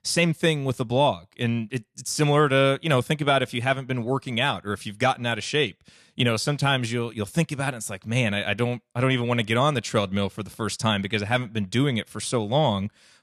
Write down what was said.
same thing with the blog and it's similar to you know think about if you haven't been working out or if you've gotten out of shape you know sometimes you'll you'll think about it and it's like man I, I don't i don't even want to get on the treadmill for the first time because i haven't been doing it for so long